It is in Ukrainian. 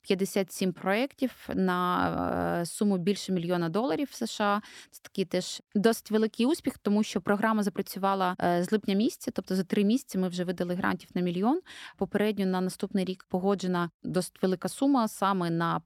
проєктів на суму більше мільйона доларів. в США Це такий теж досить великий успіх, тому що програма запрацювала з липня місяця, тобто за три місяці, ми вже видали грантів на мільйон. Попередньо на наступний рік погоджена досить велика сума саме на